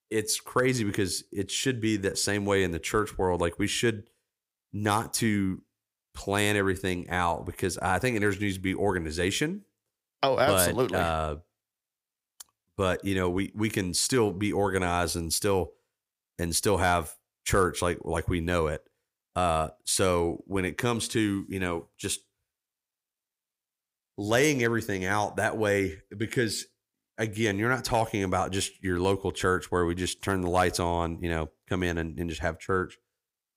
it's crazy because it should be that same way in the church world like we should not to plan everything out because I think there's needs to be organization. Oh, absolutely. But, uh, but you know, we we can still be organized and still and still have church like like we know it. Uh, so when it comes to, you know, just laying everything out that way because Again, you're not talking about just your local church where we just turn the lights on, you know, come in and, and just have church.